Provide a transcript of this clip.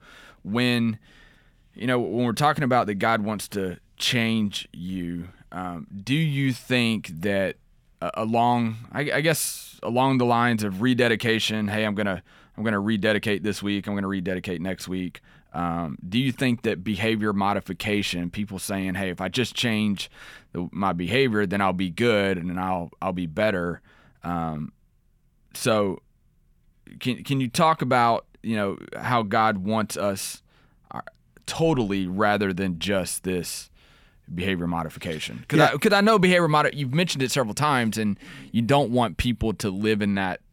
when you know when we're talking about that God wants to change you, um, do you think that uh, along I, I guess along the lines of rededication? Hey, I'm gonna I'm gonna rededicate this week. I'm gonna rededicate next week. Um, do you think that behavior modification—people saying, "Hey, if I just change the, my behavior, then I'll be good and then I'll I'll be better"—so um, can can you talk about you know how God wants us our, totally rather than just this behavior modification? Because because yeah. I, I know behavior modification—you've mentioned it several times—and you don't want people to live in that